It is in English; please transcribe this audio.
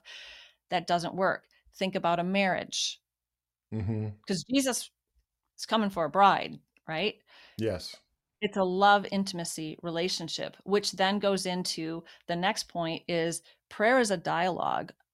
that doesn't work. Think about a marriage. Because mm-hmm. Jesus is coming for a bride, right? Yes it's a love intimacy relationship which then goes into the next point is prayer is a dialogue